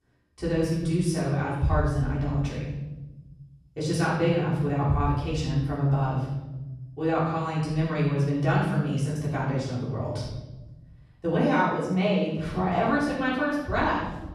to those who do so out of partisan idolatry. It's just not big enough without provocation from above, without calling to memory what has been done for me since the foundation of the world. The way out was made before I ever took my first breath.